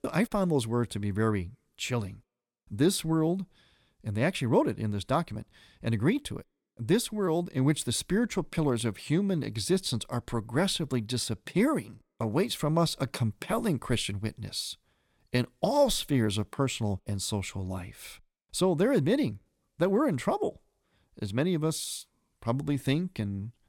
I found those words to be very chilling. This world, and they actually wrote it in this document and agreed to it. This world in which the spiritual pillars of human existence are progressively disappearing awaits from us a compelling Christian witness in all spheres of personal and social life. So they're admitting that we're in trouble, as many of us probably think and